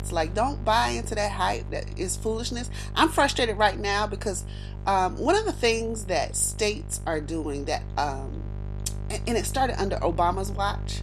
like don't buy into that hype that is foolishness i'm frustrated right now because um one of the things that states are doing that um and it started under Obama's watch,